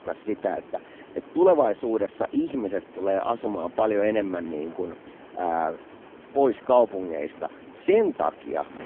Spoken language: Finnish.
sitä, että, että tulevaisuudessa ihmiset tulee asumaan paljon enemmän niin kuin pois kaupungeista sen takia,